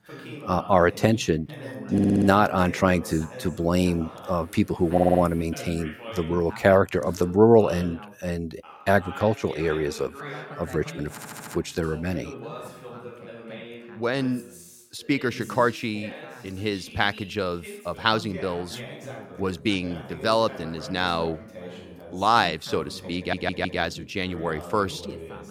uh, our attention, not on trying to, to blame uh, people who want to maintain the rural character of the rural and, and, Agricultural areas of of Richmond, of which there are many. When Speaker Shikarchi, in his package of, of housing bills, was being developed and is now live, so to speak, as of January 1st,